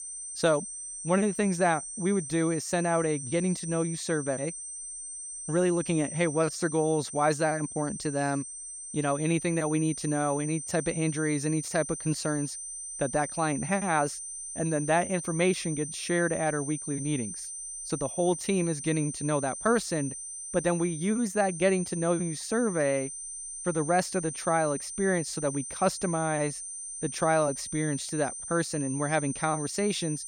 so one of the things that we would do is send out a getting to know you survey really looking at hey what's their goals why is that important to them you know anything that we need to know any type of injuries any type of concerns that that client has and then that information gets shared at our weekly meetings so the whole team is getting to know that person but then we use that getting to know you survey for the rest of the trial experience so that we customize the trial experience to that person. And we're having conversations